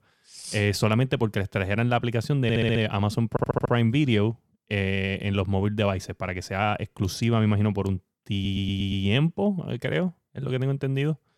solamente porque les trajeran la aplicación de Amazon Prime Video eh, en los móviles para que sea exclusiva me imagino por un tiempo creo, es lo que tengo entendido